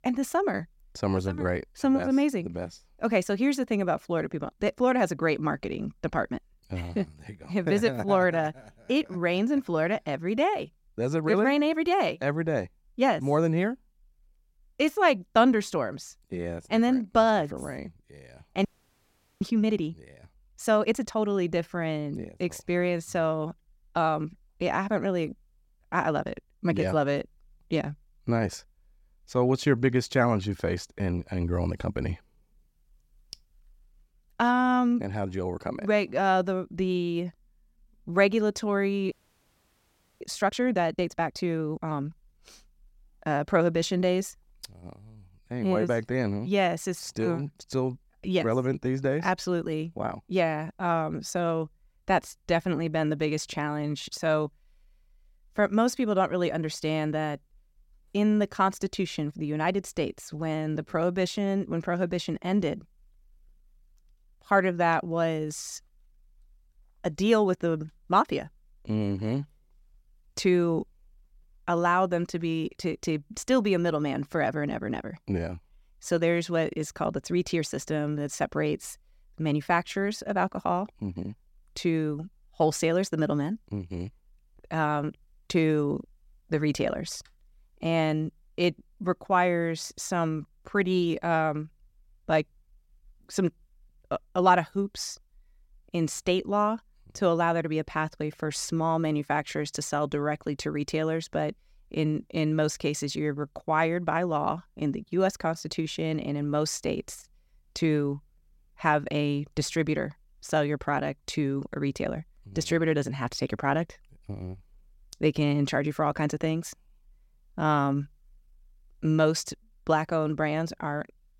and the summer, summer's the summer. Are great. Summer's amazing. The best. Okay, so here's the thing about Florida, people. Florida has a great marketing department. Um, there you go. Visit Florida. It rains in Florida every day. Does it really? rain every day? Every day. Yes. More than here? It's like thunderstorms. Yes. Yeah, and different. then bugs. Yeah. And humidity. Yeah. So it's a totally different yeah, experience. Cool. So, um, yeah, I haven't really, I, I love it. My kids yeah. love it. Yeah. Nice. So, what's your biggest challenge you faced in, in growing the company? Um, and how did you overcome it? Reg, uh, the, the regulatory structure that dates back to um, uh, prohibition days. Oh, dang, is, way back then. Huh? Yes, it's still still, still yes, relevant these days. Absolutely. Wow. Yeah. Um, so that's definitely been the biggest challenge. So for most people, don't really understand that in the Constitution for the United States, when the prohibition when prohibition ended. Part of that was a deal with the mafia mm-hmm. to allow them to be, to, to still be a middleman forever and ever and ever. Yeah. So there's what is called a three tier system that separates manufacturers of alcohol mm-hmm. to wholesalers, the middlemen, mm-hmm. um, to the retailers. And it requires some pretty, um, like, some. A lot of hoops in state law to allow there to be a pathway for small manufacturers to sell directly to retailers. But in, in most cases, you're required by law in the U.S. Constitution and in most states to have a distributor sell your product to a retailer. Mm-hmm. Distributor doesn't have to take your product; mm-hmm. they can charge you for all kinds of things. Um, most black-owned brands are